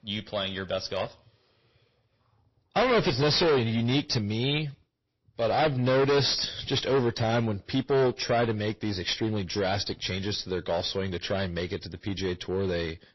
you playing your best golf? I don't know if it's necessarily unique to me, but I've noticed just over time when people try to make these extremely drastic changes to their golf swing to try and make it to the PGA Tour, they